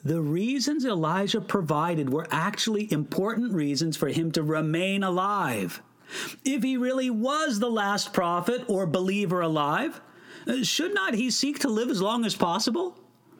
the reasons elijah provided were actually important reasons for him to remain alive if he really was the last prophet or believer alive should not he seek to live as long as possible